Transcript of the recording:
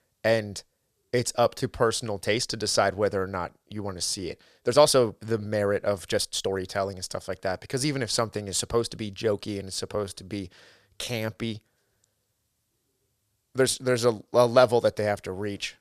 and it's up to personal taste to decide whether or not you want to see it. There's also the merit of just storytelling and stuff like that because even if something is supposed to be jokey and it's supposed to be campy there's there's a, a level that they have to reach